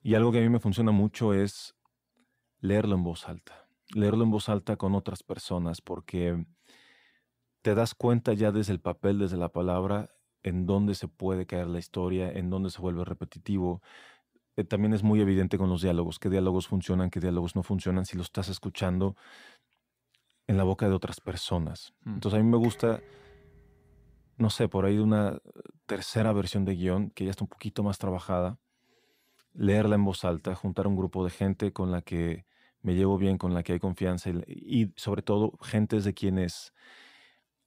Y algo que a mí me funciona mucho es... Leerlo en voz alta. Leerlo en voz alta con otras personas porque te das cuenta ya desde el papel, desde la palabra, en dónde se puede caer la historia, en dónde se vuelve repetitivo. Eh, también es muy evidente con los diálogos, qué diálogos funcionan, qué diálogos no funcionan si los estás escuchando en la boca de otras personas. Mm. Entonces a mí me gusta, no sé, por ahí una tercera versión de guión que ya está un poquito más trabajada. Leerla en voz alta, juntar un grupo de gente con la que... Me llevo bien con la que hay confianza y, y, sobre todo, gentes de quienes